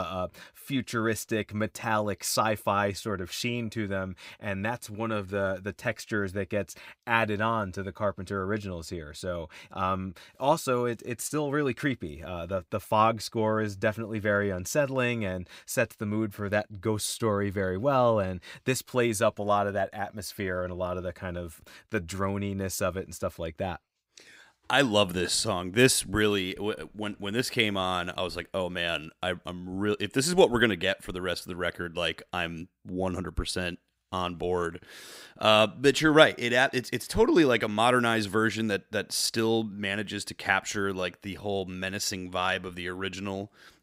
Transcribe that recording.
a futuristic, metallic, sci fi sort of sheen to them. And that's one of the, the textures that gets added on to the Carpenter originals. Here, so um, also it, it's still really creepy. Uh, the the fog score is definitely very unsettling and sets the mood for that ghost story very well. And this plays up a lot of that atmosphere and a lot of the kind of the droniness of it and stuff like that. I love this song. This really, when when this came on, I was like, oh man, I, I'm really. If this is what we're gonna get for the rest of the record, like I'm one hundred percent on board uh, but you're right it' it's, it's totally like a modernized version that that still manages to capture like the whole menacing vibe of the original